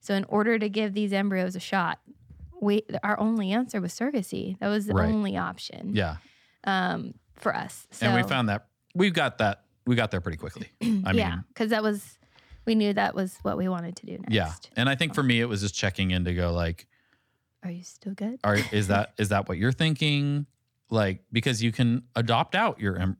so in order to give these embryos a shot we our only answer was surrogacy that was the right. only option yeah um for us so, and we found that we got that. We got there pretty quickly. I mean, yeah, because that was, we knew that was what we wanted to do. Next. Yeah, and I think for me it was just checking in to go like, are you still good? Are is that is that what you're thinking? Like, because you can adopt out your